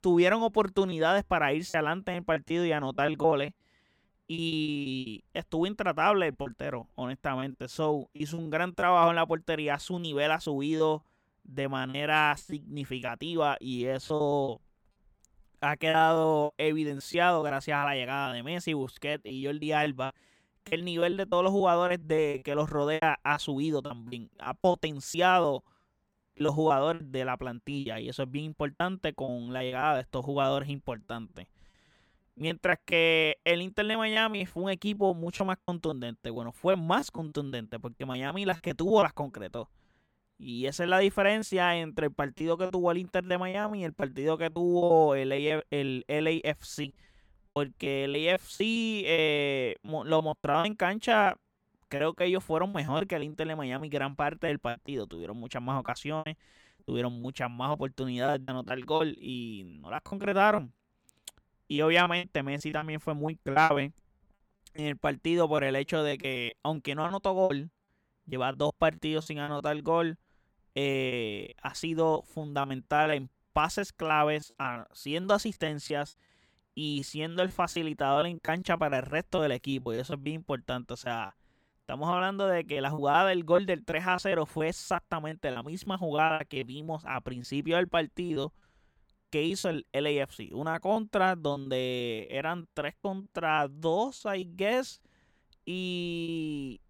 tuvieron oportunidades para irse adelante en el partido y anotar goles. Y estuvo intratable el portero, honestamente. So hizo un gran trabajo en la portería, su nivel ha subido de manera significativa y eso ha quedado evidenciado gracias a la llegada de Messi, Busquets y Jordi Alba que el nivel de todos los jugadores de que los rodea ha subido también, ha potenciado los jugadores de la plantilla y eso es bien importante con la llegada de estos jugadores importantes. Mientras que el Inter de Miami fue un equipo mucho más contundente, bueno, fue más contundente porque Miami las que tuvo las concretó y esa es la diferencia entre el partido que tuvo el Inter de Miami y el partido que tuvo el LAFC. Porque el AFC eh, lo mostrado en cancha, creo que ellos fueron mejor que el Inter de Miami, gran parte del partido. Tuvieron muchas más ocasiones, tuvieron muchas más oportunidades de anotar gol, y no las concretaron. Y obviamente Messi también fue muy clave en el partido por el hecho de que, aunque no anotó gol, lleva dos partidos sin anotar gol. Eh, ha sido fundamental en pases claves, haciendo asistencias y siendo el facilitador en cancha para el resto del equipo, y eso es bien importante. O sea, estamos hablando de que la jugada del gol del 3 a 0 fue exactamente la misma jugada que vimos a principio del partido que hizo el LAFC una contra donde eran 3 contra 2, I guess. Y